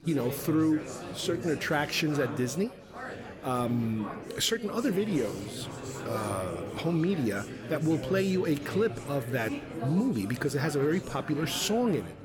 you know through certain attractions at Disney um certain other videos, uh home media that will play you a clip of that movie because it has a very popular song in it